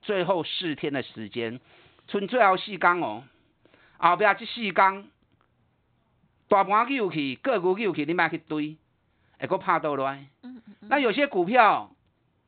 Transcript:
最后四天的时间，存最后细钢哦。后边这四天，大盘又去，个股又去，你卖去堆，會还个怕到乱。那有些股票